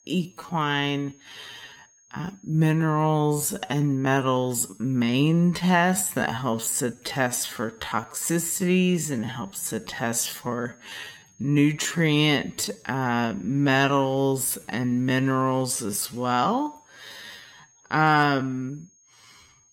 equine uh, minerals and metals main test that helps to test for toxicities and helps to test for nutrient uh, metals and minerals as well um,